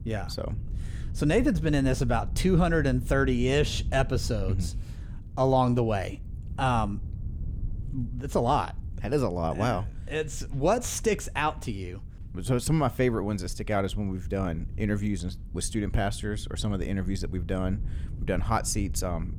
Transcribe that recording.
Yeah. So So Nathan's been in this about 230-ish episodes mm-hmm. along the way. Um that's a lot. That is a lot. Wow. It's what sticks out to you? So some of my favorite ones that stick out is when we've done interviews with student pastors, or some of the interviews that we've done. We've done hot seats, um,